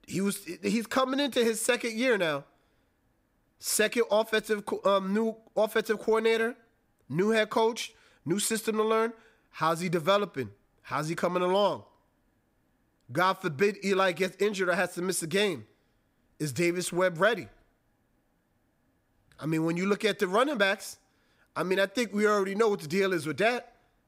he was, he's coming into his second year now second offensive co- um, new offensive coordinator new head coach new system to learn how's he developing how's he coming along god forbid eli gets injured or has to miss a game is davis webb ready i mean when you look at the running backs I mean I think we already know what the deal is with that.